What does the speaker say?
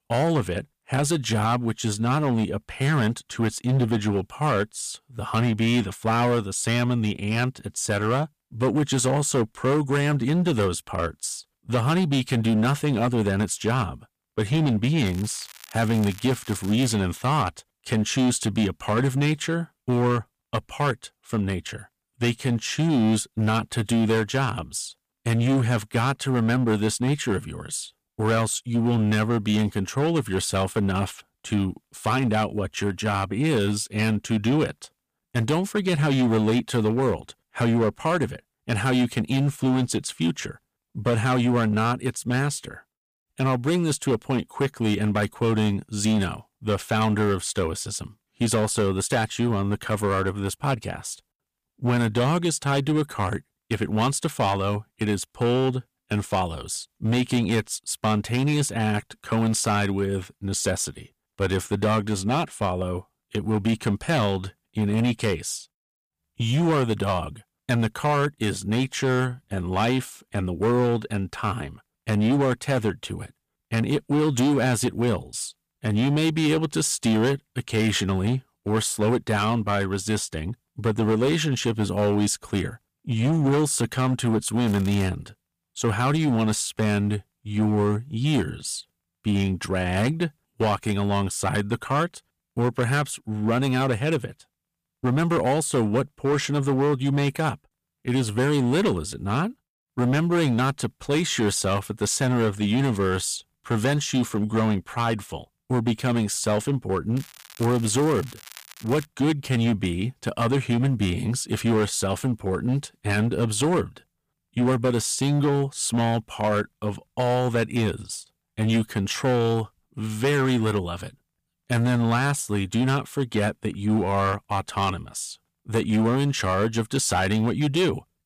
all of it, has a job which is not only apparent to its individual parts, the honeybee, the flower, the salmon, the ant, etc., but which is also programmed into those parts. The honeybee can do nothing other than its job. But human beings, having the gift of reason and thought, can choose to be a part of nature or apart from nature. They can choose not to do their jobs. And you have got to remember this nature of yours. Or else you will never be in control of yourself enough to find out what your job is and to do it. And don't forget how you relate to the world, how you are part of it, and how you can influence its future, but how you are not its master. And I'll bring this to a point quickly and by quoting Zeno, the founder of Stoicism. He's also the statue on the cover art of this podcast. When a dog is tied to a cart, if it wants to follow, it is pulled. And follows, making its spontaneous act coincide with necessity. but if the dog does not follow, it will be compelled in any case. you are the dog, and the cart is nature and life and the world and time, and you are tethered to it, and it will do as it wills, and you may be able to steer it occasionally or slow it down by resisting, but the relationship is always clear. you will succumb to its whim in the end. So, how do you want to spend your years? Being dragged, walking alongside the cart, or perhaps running out ahead of it? Remember also what portion of the world you make up. It is very little, is it not? Remembering not to place yourself at the center of the universe prevents you from growing prideful or becoming self important or absorbed. What good can you be to other human beings if you are self important and absorbed? You are but a single small part of all that is, and you control very little of it. And then, lastly, do not forget that you are autonomous, that you are in charge of deciding what you do.